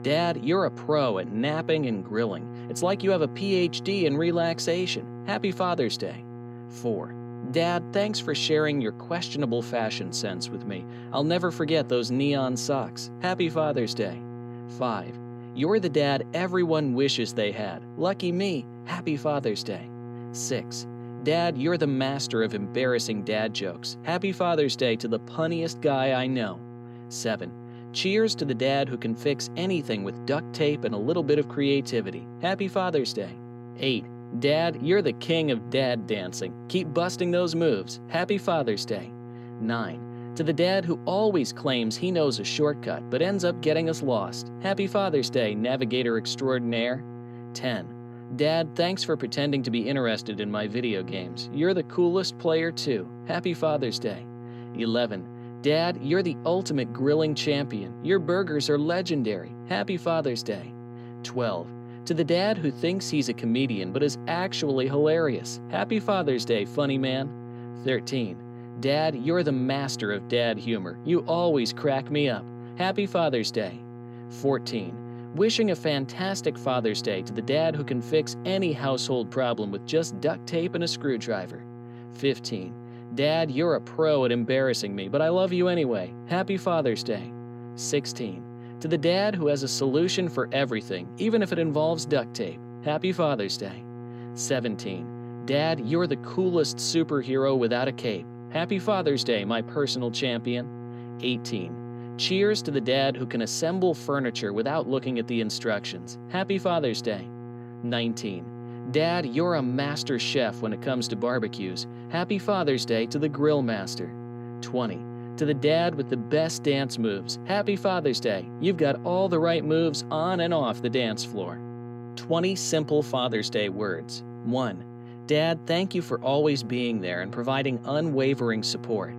Dad, you're a pro at napping and grilling. It's like you have a PhD in relaxation. Happy Father's Day. 4. Dad, thanks for sharing your questionable fashion sense with me. I'll never forget those neon socks. Happy Father's Day. 5. You're the dad everyone wishes they had. Lucky me. Happy Father's Day. 6. Dad, you're the master of embarrassing dad jokes. Happy Father's Day to the punniest guy I know. 7. Cheers to the dad who can fix anything with duct tape and a little bit of creativity. Happy Father's Day. 8. Dad, you're the king of dad dancing. Keep busting those moves. Happy Father's Day. 9. To the dad who always claims he knows a shortcut but ends up getting us lost, Happy Father's Day, Navigator Extraordinaire. 10. Dad, thanks for pretending to be interested in my video games. You're the coolest player, too. Happy Father's Day. 11. Dad, you're the ultimate grilling champion. Your burgers are legendary. Happy Father's Day. 12. To the dad who thinks he's a comedian but is actually hilarious, Happy Father's Day, Funny Man. 13. Dad, you're the master of dad humor. You always crack me up. Happy Father's Day. 14. Wishing a fantastic Father's Day to the dad who can fix any household problem with just duct tape and a screwdriver. 15. Dad, you're a pro at embarrassing me, but I love you anyway. Happy Father's Day. 16. To the dad who has a solution for everything, even if it involves duct tape. Happy Father's Day. 17. Dad, you're the coolest superhero without a cape. Happy Father's Day, my personal champion. 18. Cheers to the dad who can assemble furniture without looking at the instructions. Happy Father's Day. 19. Dad, you're a master chef when it comes to barbecues. Happy Father's Day to the grill master. 20. To the dad with the best dance moves. Happy Father's Day. You've got all the right moves on and off the dance floor. 20 simple Father's Day words. 1. Dad, thank you for always being there and providing unwavering support.